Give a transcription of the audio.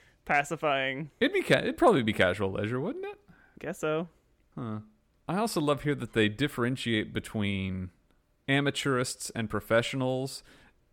pacifying? It'd be. Ca- it'd probably be casual leisure, wouldn't it? Guess so. Huh. I also love here that they differentiate between amateurists and professionals,